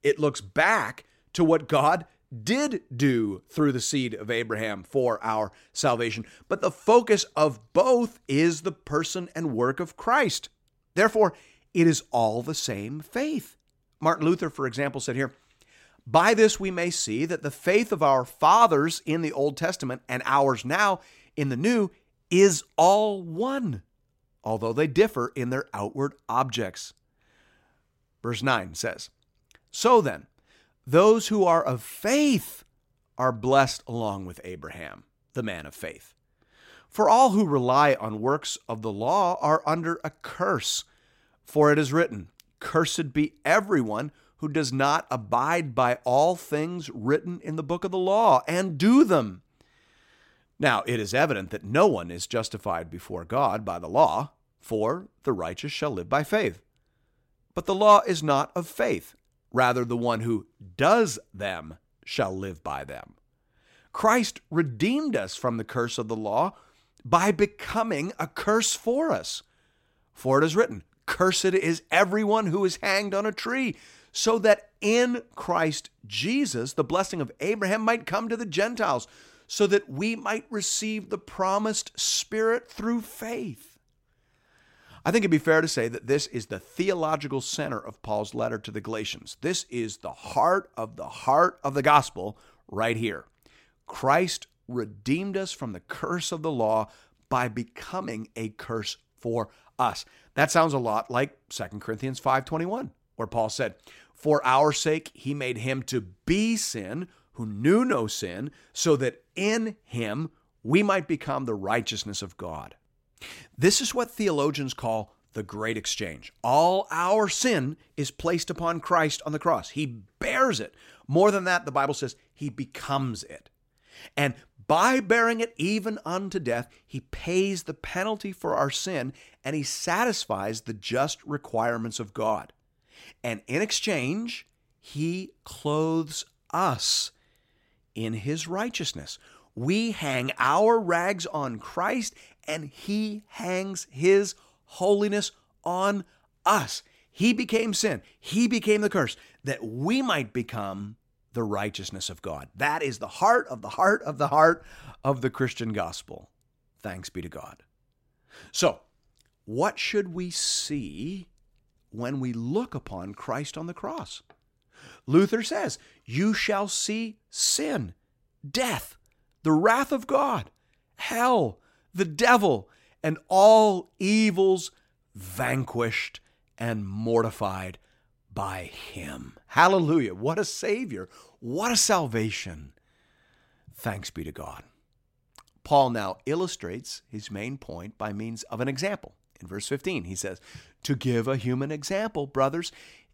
It looks back to what God did do through the seed of Abraham for our salvation. But the focus of both is the person and work of Christ. Therefore, it is all the same faith. Martin Luther, for example, said here, By this we may see that the faith of our fathers in the Old Testament and ours now in the New is all one, although they differ in their outward objects. Verse 9 says, So then, those who are of faith are blessed along with Abraham, the man of faith. For all who rely on works of the law are under a curse. For it is written, Cursed be everyone who does not abide by all things written in the book of the law and do them. Now it is evident that no one is justified before God by the law, for the righteous shall live by faith. But the law is not of faith, rather, the one who does them shall live by them. Christ redeemed us from the curse of the law by becoming a curse for us. For it is written, Cursed is everyone who is hanged on a tree, so that in Christ Jesus the blessing of Abraham might come to the Gentiles, so that we might receive the promised Spirit through faith. I think it'd be fair to say that this is the theological center of Paul's letter to the Galatians. This is the heart of the heart of the gospel right here. Christ redeemed us from the curse of the law by becoming a curse for us us. That sounds a lot like 2 Corinthians 5:21, where Paul said, "For our sake he made him to be sin, who knew no sin, so that in him we might become the righteousness of God." This is what theologians call the great exchange. All our sin is placed upon Christ on the cross. He bears it. More than that, the Bible says he becomes it. And by bearing it even unto death he pays the penalty for our sin and he satisfies the just requirements of God. And in exchange he clothes us in his righteousness. We hang our rags on Christ and he hangs his holiness on us. He became sin. He became the curse that we might become the righteousness of God that is the heart of the heart of the heart of the Christian gospel thanks be to God so what should we see when we look upon Christ on the cross luther says you shall see sin death the wrath of God hell the devil and all evils vanquished and mortified by him. Hallelujah. What a savior. What a salvation. Thanks be to God. Paul now illustrates his main point by means of an example. In verse 15, he says, "To give a human example, brothers,